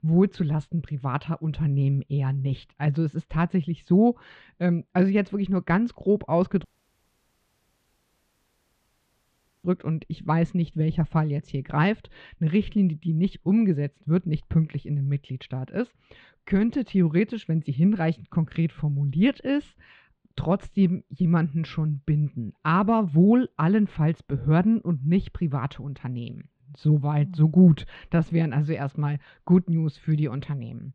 wohl zulasten privater Unternehmen eher nicht. Also es ist tatsächlich so, also jetzt wirklich nur ganz grob ausgedrückt und ich weiß nicht, welcher Fall jetzt hier greift, eine Richtlinie, die nicht umgesetzt wird, nicht pünktlich in den Mitgliedstaat ist könnte theoretisch, wenn sie hinreichend konkret formuliert ist, trotzdem jemanden schon binden. Aber wohl allenfalls Behörden und nicht private Unternehmen. So weit, so gut. Das wären also erstmal Good News für die Unternehmen.